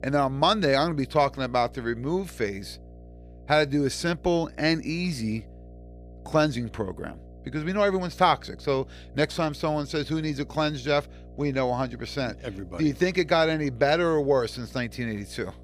And then on Monday, I'm gonna be talking about the remove phase, how to do a simple and easy cleansing program because we know everyone's toxic. So, next time someone says, Who needs a cleanse, Jeff? we know 100%. Everybody. Do you think it got any better or worse since